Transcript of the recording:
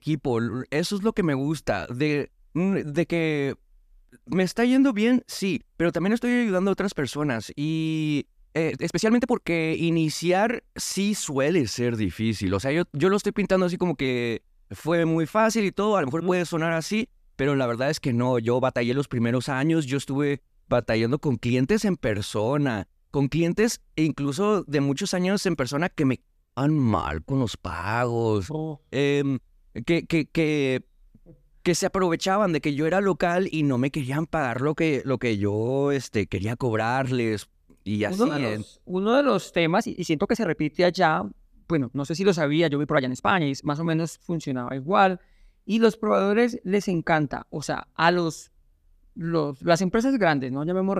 Eso es lo que me gusta. De, de que me está yendo bien, sí. Pero también estoy ayudando a otras personas. Y eh, especialmente porque iniciar sí suele ser difícil. O sea, yo, yo lo estoy pintando así como que. Fue muy fácil y todo. A lo mejor puede sonar así, pero la verdad es que no. Yo batallé los primeros años. Yo estuve batallando con clientes en persona, con clientes e incluso de muchos años en persona que me han mal con los pagos. Oh. Eh, que, que, que, que se aprovechaban de que yo era local y no me querían pagar lo que, lo que yo este, quería cobrarles. Y así Uno de los, uno de los temas, y, y siento que se repite allá bueno, no sé si lo sabía, yo voy por allá en España y más o menos funcionaba igual y los proveedores les encanta o sea, a los, los las empresas grandes, no llamemos